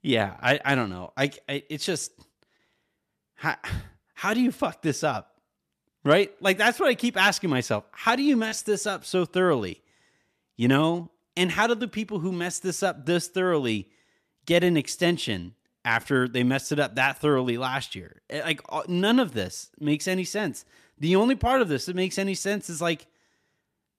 Yeah, I I don't know. I, I it's just how, how do you fuck this up? Right? Like that's what I keep asking myself. How do you mess this up so thoroughly? You know? And how do the people who mess this up this thoroughly get an extension after they messed it up that thoroughly last year? Like none of this makes any sense. The only part of this that makes any sense is like